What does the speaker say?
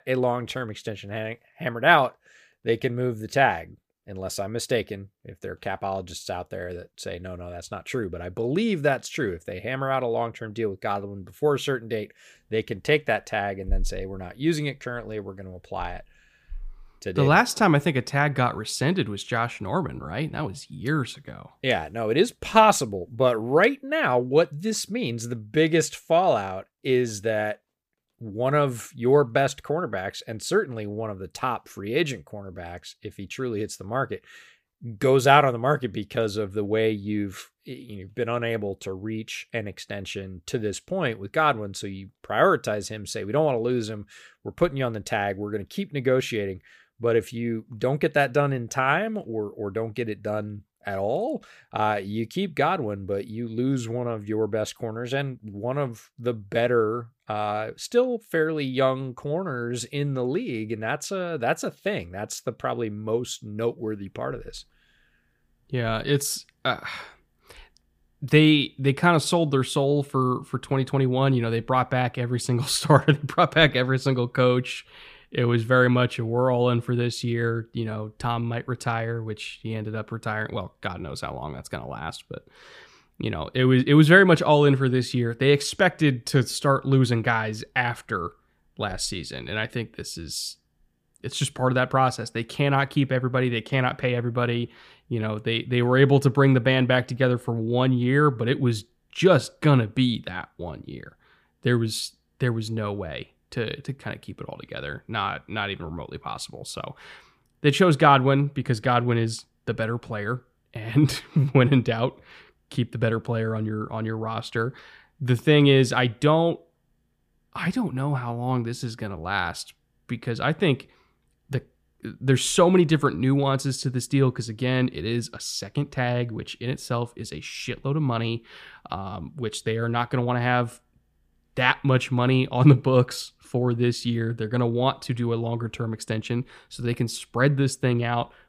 a long term extension hang- hammered out, they can move the tag unless i'm mistaken if there are capologists out there that say no no that's not true but i believe that's true if they hammer out a long-term deal with godwin before a certain date they can take that tag and then say we're not using it currently we're going to apply it today. the last time i think a tag got rescinded was josh norman right that was years ago yeah no it is possible but right now what this means the biggest fallout is that one of your best cornerbacks and certainly one of the top free agent cornerbacks if he truly hits the market goes out on the market because of the way you've you've been unable to reach an extension to this point with Godwin so you prioritize him say we don't want to lose him we're putting you on the tag we're going to keep negotiating but if you don't get that done in time or or don't get it done at all uh you keep godwin but you lose one of your best corners and one of the better uh still fairly young corners in the league and that's a that's a thing that's the probably most noteworthy part of this yeah it's uh, they they kind of sold their soul for for 2021 you know they brought back every single starter they brought back every single coach it was very much a we're all in for this year you know tom might retire which he ended up retiring well god knows how long that's going to last but you know it was it was very much all in for this year they expected to start losing guys after last season and i think this is it's just part of that process they cannot keep everybody they cannot pay everybody you know they they were able to bring the band back together for one year but it was just gonna be that one year there was there was no way to, to kind of keep it all together not not even remotely possible so they chose Godwin because Godwin is the better player and when in doubt keep the better player on your on your roster the thing is I don't I don't know how long this is gonna last because I think the there's so many different nuances to this deal because again it is a second tag which in itself is a shitload of money um, which they are not gonna want to have that much money on the books for this year they're going to want to do a longer term extension so they can spread this thing out